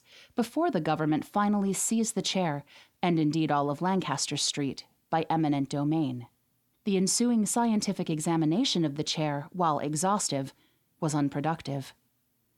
before the government finally seized the chair, and indeed all of Lancaster Street, by eminent domain. The ensuing scientific examination of the chair, while exhaustive, was unproductive.